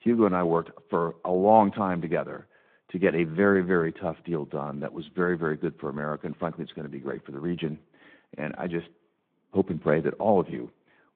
Hugo and I worked for a long time together to get a very, very tough deal done that was very, very good for America. And frankly, it's going to be great for the region. And I just hope and pray that all of you,